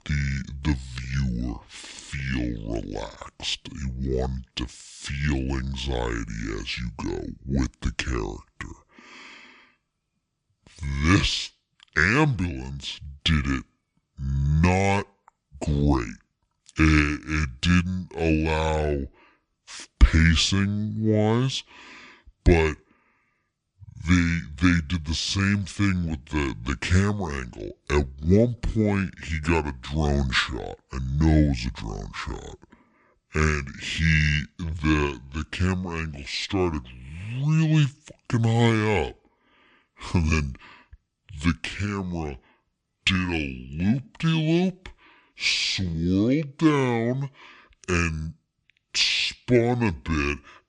the the viewer feel relaxed. He wanted to feel anxiety as you go with the character. This ambulance did it not great. It, it didn't allow pacing-wise, but they they did the same thing with the, the camera angle at one point he got a drone shot i know it was a drone shot and he the the camera angle started really fucking high up and then the camera did a loop de loop swirled down and spun a bit